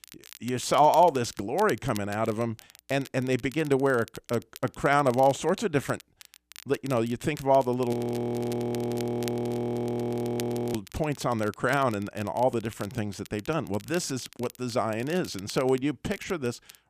you saw all this glory coming out of them and, and they begin to wear a, a, a crown of all sorts of different you know you think of all the little points on their crown and, and all the different things that they've done well this is what the zion is and so when you picture this